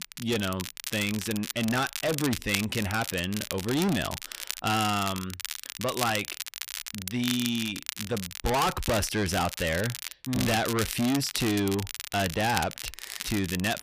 you know things and and not everything can happen over email um but like the the blockbusters out there mm. that refuse to adapt to the